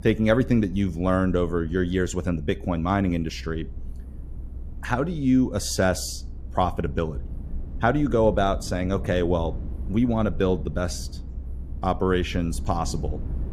taking everything that you've learned over your years within the Bitcoin mining industry, how do you assess profitability? How do you go about saying, okay, well, we want to build the best operations possible?